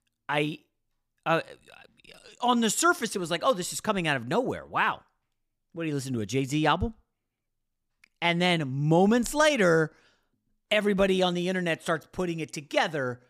i uh, on the surface it was like oh this is coming out of nowhere wow what do you listen to? A Jay-Z album? And then moments later, everybody on the internet starts putting it together.